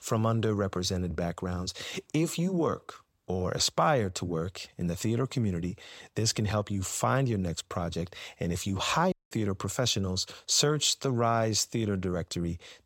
from underrepresented backgrounds. If you work or aspire to work in the theater community, this can help you find your next project. And if you hire theater professionals, search the Rise Theater directory